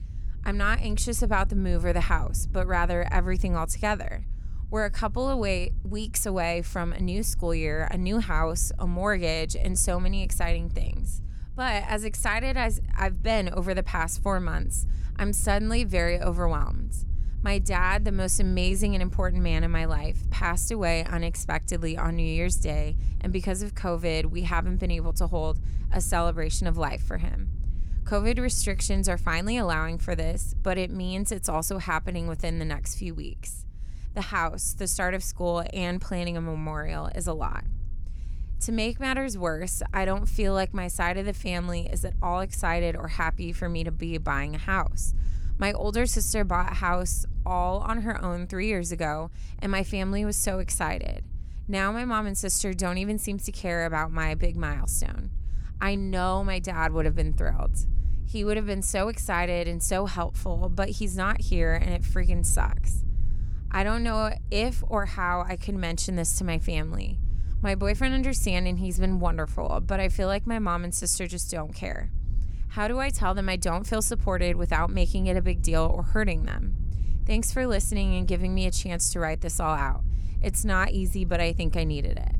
I'm not anxious about the move or the house, but rather everything altogether. We're a couple of weeks away from a new school year, a new house, a mortgage, and so many exciting things. But as excited as I've been over the past four months, I'm suddenly very overwhelmed. My dad, the most amazing and important man in my life, passed away unexpectedly on New Year's Day, and because of COVID, we haven't been able to hold a celebration of life for him. COVID restrictions are finally allowing for this, but it means it's also happening within the next few weeks. The house, the start of school, and planning a memorial is a lot. To make matters worse, I don't feel like my side of the family is at all excited or happy for me to be buying a house. My older sister bought a house all on her own three years ago, and my family was so excited. Now my mom and sister don't even seem to care about my big milestone. I know my dad would have been thrilled. He would have been so excited and so helpful, but he's not here, and it freaking sucks. I don't know if or how I can mention this to my family. My boyfriend understands and he's been wonderful, but I feel like my mom and sister just don't care. How do I tell them I don't feel supported without making it a big deal or hurting them? Thanks for listening and giving me a chance to write this all out. It's not easy, but I think I needed it.